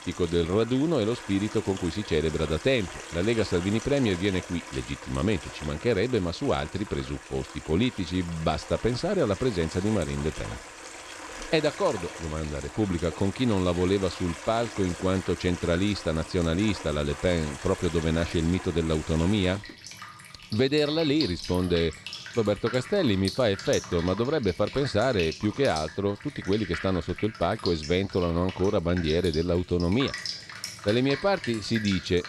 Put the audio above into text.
del raduno e lo spirito con cui si celebra da tempo. La Lega Salvini Premier viene qui, legittimamente ci mancherebbe, ma su altri presupposti politici. Basta pensare alla presenza di Marine Le Pen. È d'accordo, domanda Repubblica, con chi non la voleva sul palco in quanto centralista nazionalista, la Le Pen, proprio dove nasce il mito dell'autonomia? Vederla lì risponde. Roberto Castelli mi fa effetto, ma dovrebbe far pensare più che altro tutti quelli che stanno sotto il palco e sventolano ancora bandiere dell'autonomia. Dalle mie parti si dice: